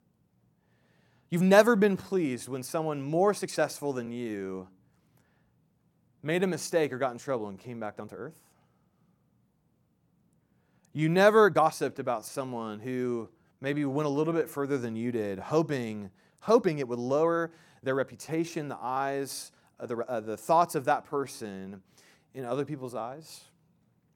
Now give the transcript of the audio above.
you've never been pleased when someone more successful than you made a mistake or got in trouble and came back down to earth you never gossiped about someone who maybe went a little bit further than you did hoping hoping it would lower their reputation the eyes uh, the, uh, the thoughts of that person in other people's eyes